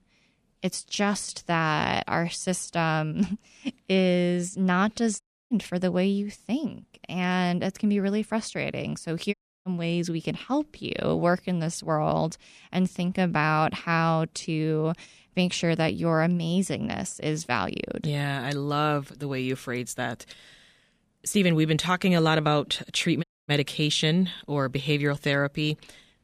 It's just that our system is not designed for the way you think. And it can be really frustrating. So, here some ways we can help you work in this world and think about how to make sure that your amazingness is valued. Yeah, I love the way you phrase that. Stephen, we've been talking a lot about treatment medication or behavioral therapy.